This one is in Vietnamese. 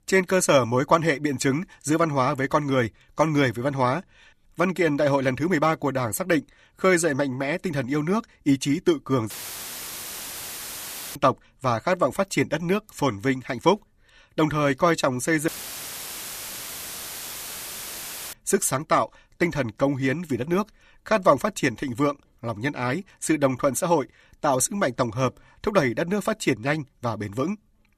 trên cơ sở mối quan hệ biện chứng giữa văn hóa với con người, con người với văn hóa. Văn kiện Đại hội lần thứ 13 của Đảng xác định khơi dậy mạnh mẽ tinh thần yêu nước, ý chí tự cường dân dân tộc và khát vọng phát triển đất nước phồn vinh, hạnh phúc. Đồng thời coi trọng xây dựng sức sáng tạo, tinh thần cống hiến vì đất nước, khát vọng phát triển thịnh vượng, lòng nhân ái, sự đồng thuận xã hội, tạo sức mạnh tổng hợp thúc đẩy đất nước phát triển nhanh và bền vững.